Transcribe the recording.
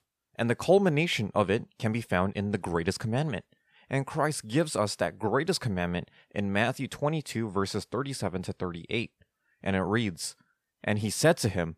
and the culmination of it can be found in the greatest commandment. And Christ gives us that greatest commandment in Matthew 22, verses 37 to 38. And it reads And he said to him,